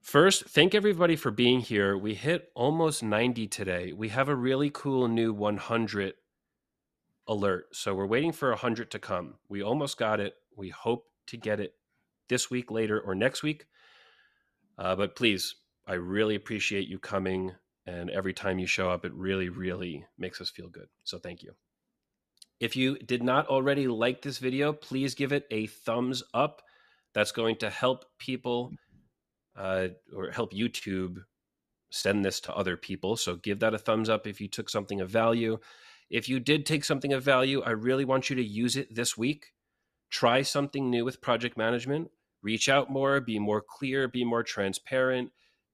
First, thank everybody for being here. We hit almost 90 today. We have a really cool new 100 alert. So we're waiting for 100 to come. We almost got it. We hope to get it this week, later, or next week. Uh, but please, I really appreciate you coming. And every time you show up, it really, really makes us feel good. So thank you. If you did not already like this video, please give it a thumbs up. That's going to help people. Uh, or help youtube send this to other people so give that a thumbs up if you took something of value if you did take something of value i really want you to use it this week try something new with project management reach out more be more clear be more transparent